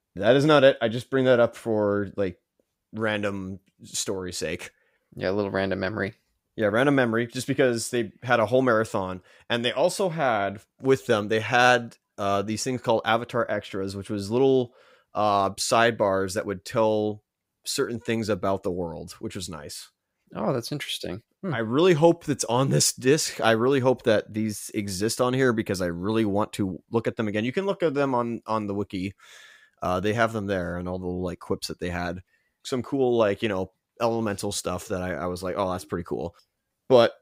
That is not it. I just bring that up for like random story sake. Yeah, a little random memory yeah random memory just because they had a whole marathon and they also had with them they had uh, these things called avatar extras which was little uh sidebars that would tell certain things about the world which was nice oh that's interesting hmm. i really hope that's on this disc i really hope that these exist on here because i really want to look at them again you can look at them on on the wiki uh they have them there and all the like quips that they had some cool like you know elemental stuff that I, I was like oh that's pretty cool but